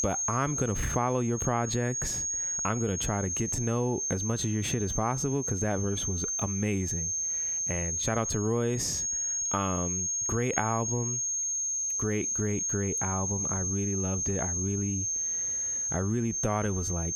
but I'm going to follow your projects. I'm going to try to get to know as much of your shit as possible because that verse was amazing. And shout out to Royce. Um, great album. Great, great, great album. I really loved it. I really, I really thought it was